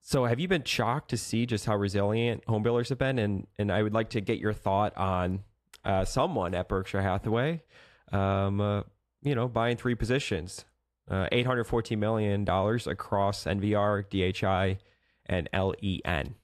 so have you been shocked to see just how resilient home builders have been and and i would like to get your thought on uh someone at berkshire hathaway um uh, you know buying three positions uh 814 million dollars across nvr dhi and len